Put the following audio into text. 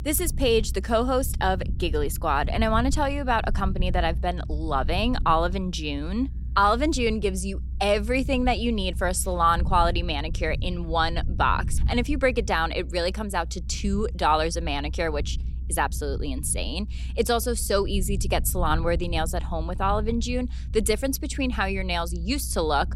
This is Paige, the co host of Giggly Squad, and I wanna tell you about a company that I've been loving Olive and June. Olive and June gives you everything that you need for a salon quality manicure in one box. And if you break it down, it really comes out to $2 a manicure, which is absolutely insane. It's also so easy to get salon-worthy nails at home with Olive and June. The difference between how your nails used to look